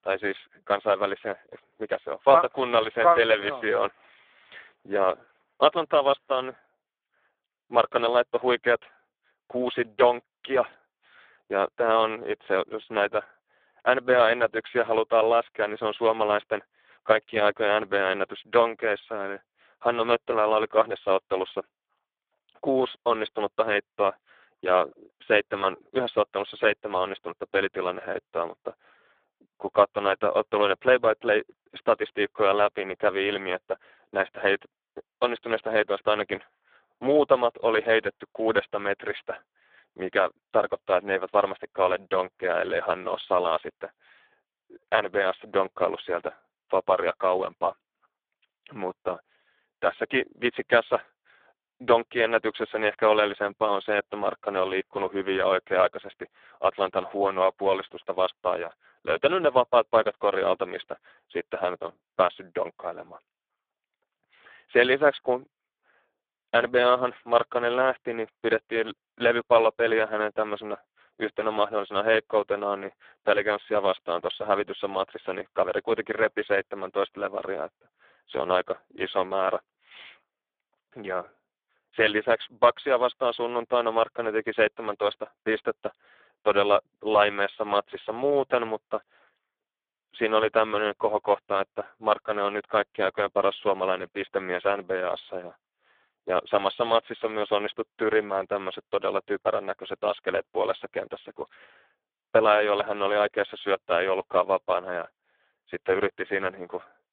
tai siis kansainväliseen, mikä se on, ka- valtakunnalliseen ka- televisioon. No, no. Ja Atlantaa vastaan Markkanen laitto huikeat kuusi donkkia. tämä on itse, jos näitä NBA-ennätyksiä halutaan laskea, niin se on suomalaisten kaikkien aikojen NBA-ennätys donkeissa. Eli Hanno Möttölä oli kahdessa ottelussa kuusi onnistunutta heittoa. Ja yhdessä ottelussa seitsemän onnistunutta pelitilanne heittoa, mutta kun katsoi näitä otteluiden play-by-play statistiikkoja läpi, niin kävi ilmi, että näistä heitet- onnistuneista heitoista ainakin muutamat oli heitetty kuudesta metristä, mikä tarkoittaa, että ne eivät varmastikaan ole donkkeja, ellei hän ole salaa sitten NBAssa donkkaillut sieltä vaparia kauempaa. Mutta tässäkin vitsikässä donkkiennätyksessä, ehkä oleellisempaa on se, että Markkanen on liikkunut hyvin ja oikea-aikaisesti Atlantan huonoa puolistusta vastaan ja löytänyt ne vapaat paikat korjaalta, mistä sitten hänet on päässyt donkkailemaan. Sen lisäksi, kun NBAhan Markkanen lähti, niin pidettiin levypallopeliä hänen tämmöisenä yhtenä mahdollisena heikkoutenaan, niin pelikänssiä vastaan tuossa hävityssä matsissa, niin kaveri kuitenkin repi 17 levaria, että se on aika iso määrä. Ja sen lisäksi Baksia vastaan sunnuntaina Markkane teki 17 pistettä todella laimeessa matsissa muuten, mutta siinä oli tämmöinen kohokohta, että Markkane on nyt kaikkien aikojen paras suomalainen pistemies NBAssa. Ja, ja samassa matsissa myös onnistut tyrimään tämmöiset todella typerän näköiset askeleet puolessa kentässä, kun pelaaja, jolle hän oli aikeassa syöttää, ei ollutkaan vapaana ja sitten yritti siinä niin kuin